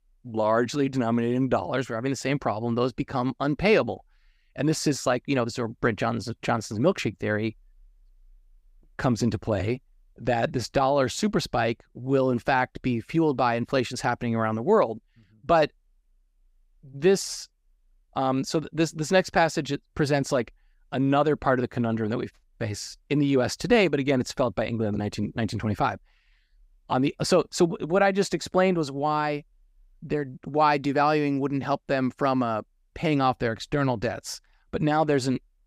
largely denominated in dollars we're having the same problem those become unpayable and this is like you know this is where brent johnson's milkshake theory comes into play that this dollar super spike will in fact be fueled by inflations happening around the world mm-hmm. but this um, so this, this next passage presents like another part of the conundrum that we face in the us today but again it's felt by england in the 19, 1925 on the so so what i just explained was why they why devaluing wouldn't help them from uh, paying off their external debts but now there's an